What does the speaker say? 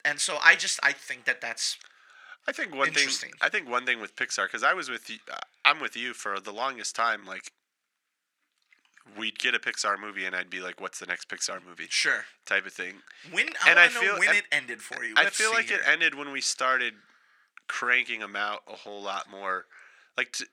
and so I just, I think that that's, I think one interesting. thing, I think one thing with Pixar, cause I was with, you, I'm with you for the longest time. Like we'd get a Pixar movie and I'd be like, what's the next Pixar movie? Sure. Type of thing. When, and I, wanna I know feel when and, it ended for you, I feel like here. it ended when we started cranking them out a whole lot more like t-